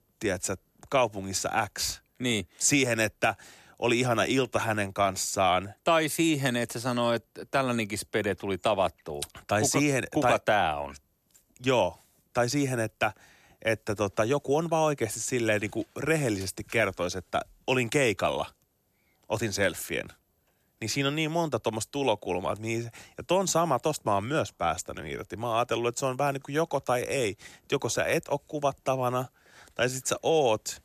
tiedätkö, kaupungissa X. Niin. Siihen, että oli ihana ilta hänen kanssaan. Tai siihen, että sä sanoit, että tällainenkin spede tuli tavattua. Tai kuka, siihen... Kuka tämä on? Joo. Tai siihen, että, että tota, joku on vaan oikeasti silleen niin kuin rehellisesti kertoisi, että olin keikalla. Otin selfien. Niin siinä on niin monta tuommoista tulokulmaa. Että se, ja ton sama, tosta mä oon myös päästänyt irti. Mä oon ajatellut, että se on vähän niin kuin joko tai ei. Joko sä et ole kuvattavana, tai sit sä oot.